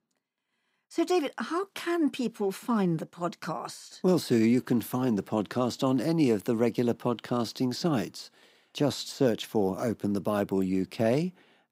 So, David, how can people find the podcast? Well, Sue, so you can find the podcast on any of the regular podcasting sites. Just search for Open the Bible UK